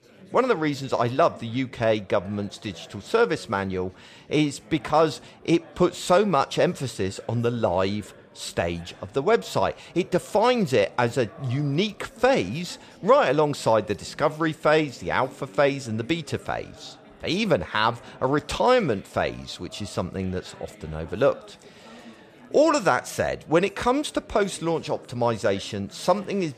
One of the reasons I love the UK government's digital service manual is because it puts so much emphasis on the live stage of the website. It defines it as a unique phase, right alongside the discovery phase, the alpha phase, and the beta phase. They even have a retirement phase, which is something that's often overlooked all of that said when it comes to post-launch optimization something is